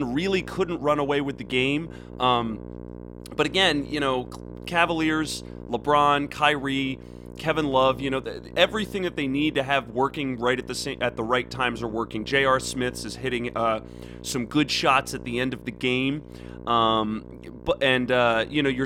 really couldn't run away with the game. Um, but again, you know, Cavaliers, LeBron, Kyrie. Kevin Love, you know everything that they need to have working right at the same, at the right times are working. Jr. Smiths is hitting uh, some good shots at the end of the game, but um, and uh, you know